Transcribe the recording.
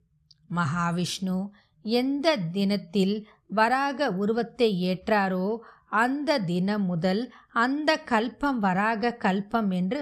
மகாவிஷ்ணு எந்த தினத்தில் வராக உருவத்தை ஏற்றாரோ அந்த தினம் முதல் அந்த கல்பம் வராக கல்பம் என்று